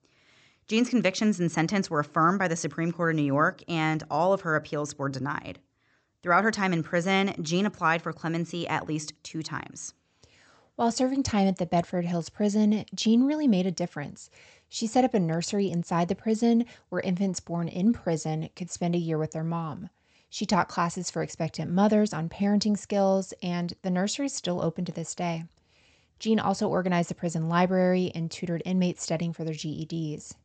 Jean's convictions and sentence were affirmed by the Supreme Court of New York, and all of her appeals were denied. Throughout her time in prison, Jean applied for clemency at least two times. While serving time at the Bedford Hills Prison, Jean really made a difference. She set up a nursery inside the prison where infants born in prison could spend a year with their mom. She taught classes for expectant mothers on parenting skills, and the nursery is still open to this day. Jean also organized the prison library and tutored inmates studying for their GEDs.